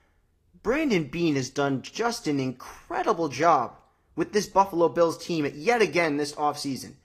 Brandon Bean has done just an incredible job with this Buffalo Bills team yet again this offseason.